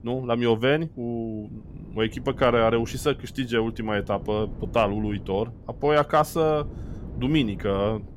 Nu? La Mioveni, cu o echipă care a reușit să câștige ultima etapă, total uluitor. Apoi acasă, duminică,